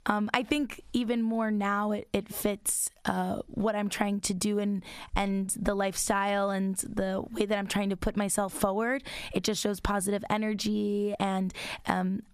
Um, I think even more now it it fits uh, what I'm trying to do and and the lifestyle and the way that I'm trying to put myself forward. It just shows positive energy, and um,